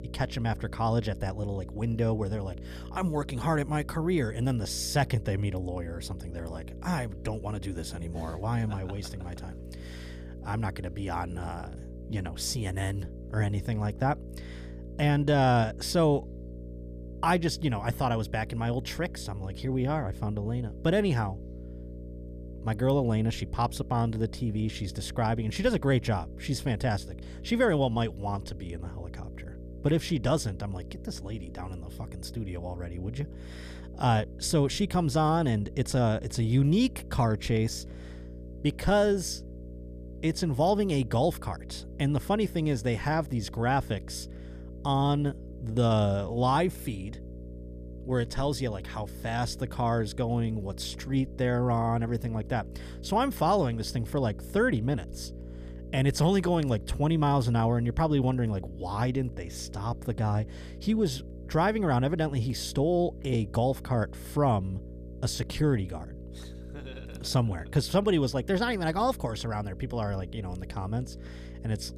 You catch them after college at that little like window where they're like, "I'm working hard at my career." And then the second they meet a lawyer or something, they're like, "I don't want to do this anymore. Why am I wasting my time? I'm not going to be on uh, you know CNN or anything like that." And uh, so I just you know I thought I was back in my old tricks. I'm like, here we are. I found Elena. But anyhow my girl elena she pops up onto the tv she's describing and she does a great job she's fantastic she very well might want to be in the helicopter but if she doesn't i'm like get this lady down in the fucking studio already would you uh, so she comes on and it's a it's a unique car chase because it's involving a golf cart and the funny thing is they have these graphics on the live feed where it tells you like how fast the car is going, what street they're on, everything like that. So I'm following this thing for like 30 minutes and it's only going like 20 miles an hour and you're probably wondering like why didn't they stop the guy? He was driving around, evidently he stole a golf cart from a security guard. Somewhere. Because somebody was like, there's not even a golf course around there. People are like, you know, in the comments. And